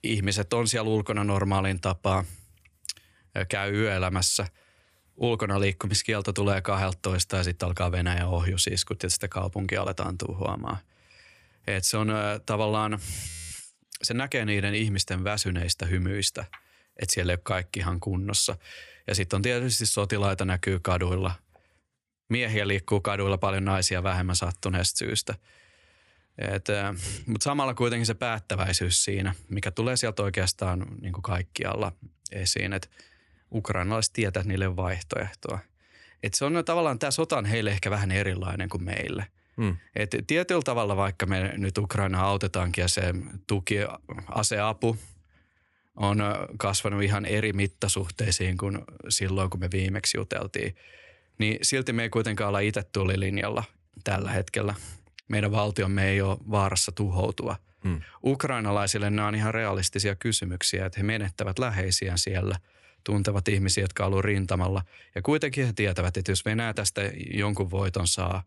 ihmiset on siellä ulkona normaalin tapaa, käy yöelämässä. Ulkona liikkumiskielto tulee 12 ja sitten alkaa Venäjän ohjusiskut ja sitä kaupunki aletaan tuhoamaan. Et se on tavallaan, se näkee niiden ihmisten väsyneistä hymyistä, että siellä ei ole kaikki ihan kunnossa. Ja Sitten on tietysti sotilaita näkyy kaduilla. Miehiä liikkuu kaduilla paljon naisia vähemmän sattuneesta syystä. Mutta samalla kuitenkin se päättäväisyys siinä, mikä tulee sieltä oikeastaan niin kuin kaikkialla esiin. Että ukrainalaiset tietävät että niille on vaihtoehtoa. Et se on tavallaan tämä sota on heille ehkä vähän erilainen kuin meille. Mm. Et, tietyllä tavalla vaikka me nyt Ukraina autetaankin ja se tuki- aseapu on kasvanut ihan eri mittasuhteisiin kuin silloin, kun me viimeksi juteltiin niin silti me ei kuitenkaan olla itse linjalla tällä hetkellä. Meidän valtion me ei ole vaarassa tuhoutua. Hmm. Ukrainalaisille nämä on ihan realistisia kysymyksiä, että he menettävät läheisiä siellä, tuntevat ihmisiä, jotka on rintamalla, ja kuitenkin he tietävät, että jos Venäjä tästä jonkun voiton saa,